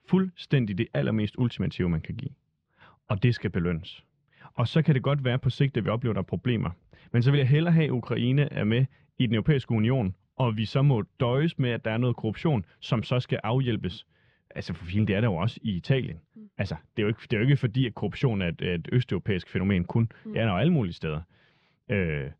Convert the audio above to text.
fuldstændig det allermest ultimative, man kan give. Og det skal belønnes. Og så kan det godt være på sigt, at vi oplever, at der er problemer. Men så vil jeg hellere have, at Ukraine er med i den europæiske union, og vi så må døjes med, at der er noget korruption, som så skal afhjælpes. Altså for fint, det er der jo også i Italien. Altså, det er jo ikke, er jo ikke fordi, at korruption er et, et østeuropæisk fænomen kun. Det er der jo alle mulige steder. Øh,